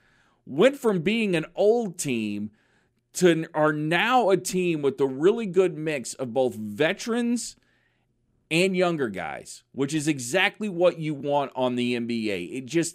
went from being an old team. To, are now a team with a really good mix of both veterans and younger guys, which is exactly what you want on the NBA. It just,